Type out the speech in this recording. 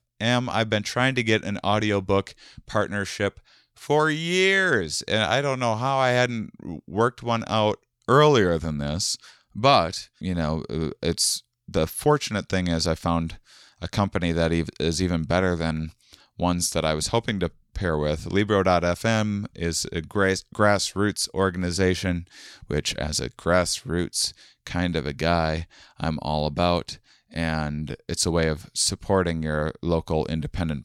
I've been trying to get an audiobook partnership. For years, and I don't know how I hadn't worked one out earlier than this, but you know, it's the fortunate thing is I found a company that is even better than ones that I was hoping to pair with. Libro.fm is a grass grassroots organization, which, as a grassroots kind of a guy, I'm all about. And it's a way of supporting your local independent